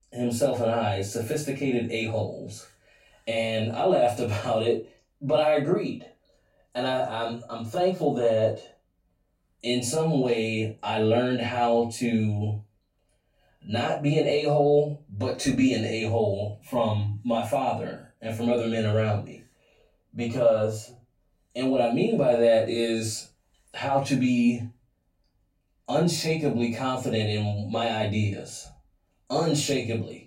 himself and I sophisticated a holes, and I laughed about it, but I agreed, and I, I'm I'm thankful that in some way i learned how to not be an a-hole but to be an a-hole from my father and from other men around me because and what i mean by that is how to be unshakably confident in my ideas unshakably